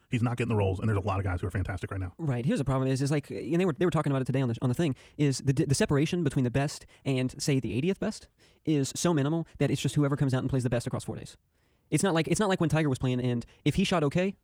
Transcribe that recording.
He's not getting the roles. And there's a lot of guys who are fantastic right now. Right. Here's the problem is, is like, and they were, they were talking about it today on the, on the thing is the, the separation between the best and say the 80th best is so minimal that it's just whoever comes out and plays the best across four days. It's not like it's not like when Tiger was playing and if he shot okay